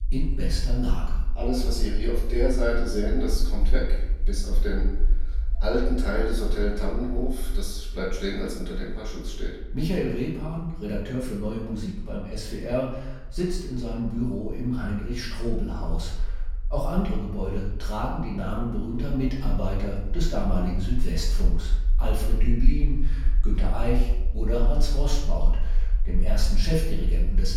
in bester Lage. Alles, was Sie hier auf der Seite sehen, das kommt weg, bis auf den... Alten Teil des Hotel Tannenhof, das bleibt stehen, als unter Denkmalschutz steht. Michael Rehpahn, Redakteur für Neue Musik beim SWR, sitzt in seinem Büro im Heinrich-Strobel-Haus. Auch andere Gebäude tragen die Namen berühmter Mitarbeiter des damaligen Südwestfunks: Alfred Düblin, Günter Eich oder Hans Rossbaut, dem ersten Chefdirigenten des